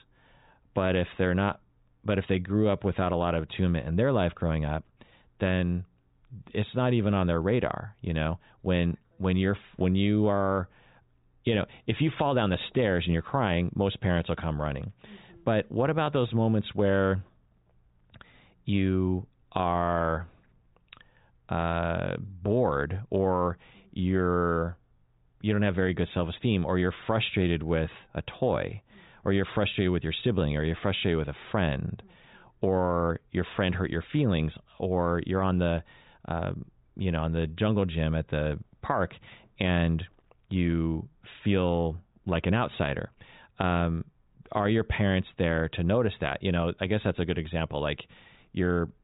but if they're not but if they grew up without a lot of attunement in their life growing up then it's not even on their radar you know when when you're when you are you know if you fall down the stairs and you're crying most parents will come running mm-hmm. but what about those moments where you are uh, bored, or you're you don't have very good self-esteem, or you're frustrated with a toy, or you're frustrated with your sibling, or you're frustrated with a friend, or your friend hurt your feelings, or you're on the uh, you know on the jungle gym at the park and you feel like an outsider. Um, are your parents there to notice that? You know, I guess that's a good example. Like you're